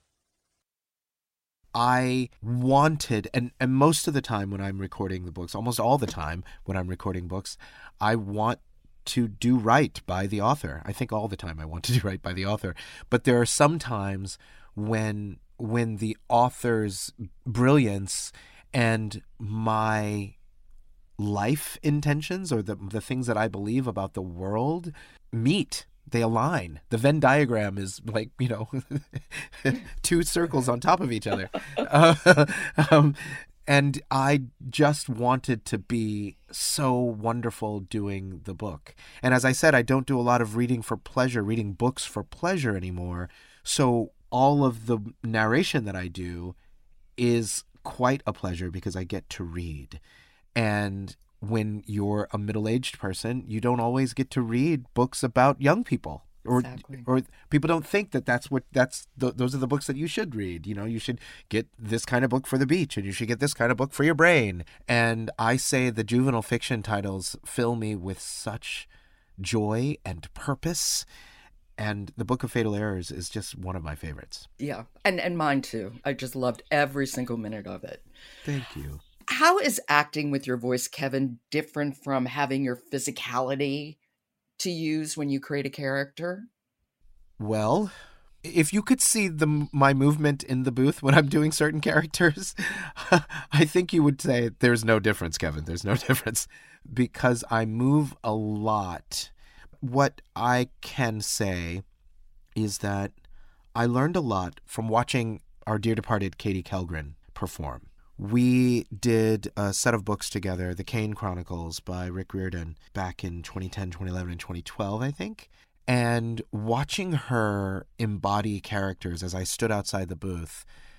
I wanted and and most of the time when I'm recording the books, almost all the time when I'm recording books, I want to do right by the author. I think all the time I want to do right by the author. But there are some times when when the author's brilliance and my life intentions or the, the things that I believe about the world meet, they align. The Venn diagram is like, you know, two circles on top of each other. Uh, um, and I just wanted to be so wonderful doing the book. And as I said, I don't do a lot of reading for pleasure, reading books for pleasure anymore. So, all of the narration that i do is quite a pleasure because i get to read and when you're a middle-aged person you don't always get to read books about young people or exactly. or people don't think that that's what that's the, those are the books that you should read you know you should get this kind of book for the beach and you should get this kind of book for your brain and i say the juvenile fiction titles fill me with such joy and purpose and the book of Fatal Errors is just one of my favorites. Yeah. And, and mine too. I just loved every single minute of it. Thank you. How is acting with your voice, Kevin, different from having your physicality to use when you create a character? Well, if you could see the, my movement in the booth when I'm doing certain characters, I think you would say, there's no difference, Kevin. There's no difference because I move a lot. What I can say is that I learned a lot from watching our dear departed Katie Kelgren perform. We did a set of books together, *The Kane Chronicles* by Rick Riordan, back in 2010, 2011, and 2012, I think. And watching her embody characters, as I stood outside the booth,